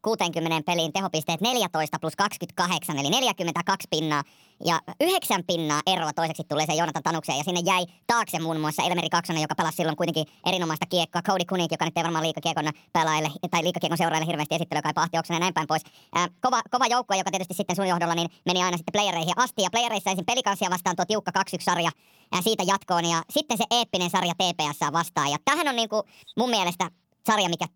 60 peliin tehopisteet 14 plus 28, eli 42 pinnaa. Ja yhdeksän pinnaa eroa toiseksi tulee se Joonatan Tanukseen ja sinne jäi taakse muun muassa Elmeri Kaksonen, joka pelasi silloin kuitenkin erinomaista kiekkoa. Cody Kunik, joka nyt ei varmaan liikkakiekon pelaajille tai liikakiekon seuraajille hirveästi esittelyä kaipaa Ahti Oksanen ja näin päin pois. Ää, kova kova joukkue, joka tietysti sitten sun johdolla niin meni aina sitten playereihin asti ja playereissa ensin pelikanssia vastaan tuo tiukka 2-1 sarja. Ja siitä jatkoon ja sitten se eppinen sarja tps vastaa vastaan. Tähän on niinku mun mielestä sarja, mikä